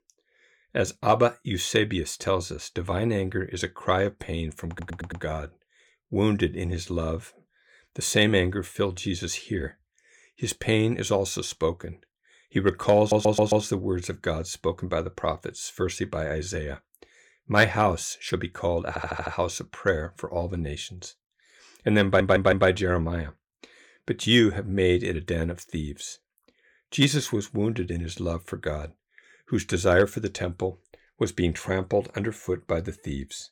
as abba eusebius tells us divine anger is a cry of pain from god wounded in his love the same anger filled jesus here his pain is also spoken he recalls the words of god spoken by the prophets firstly by isaiah my house shall be called a house of prayer for all the nations and then by jeremiah but you have made it a den of thieves. Jesus was wounded in his love for God, whose desire for the temple was being trampled underfoot by the thieves,